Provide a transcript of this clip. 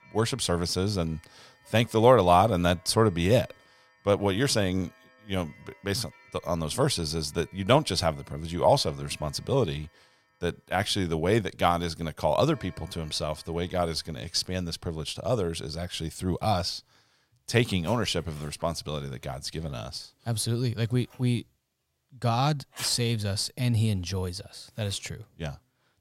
worship services and thank the Lord a lot, and that sort of be it. But what you're saying, you know, based on the, on those verses is that you don't just have the privilege you also have the responsibility that actually the way that God is going to call other people to himself the way God is going to expand this privilege to others is actually through us taking ownership of the responsibility that God's given us absolutely like we we God saves us and he enjoys us that is true yeah